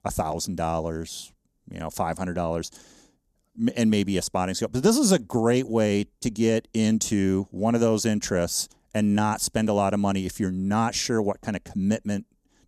thousand dollars, you know, five hundred dollars, and maybe a spotting scope. But this is a great way to get into one of those interests and not spend a lot of money if you're not sure what kind of commitment.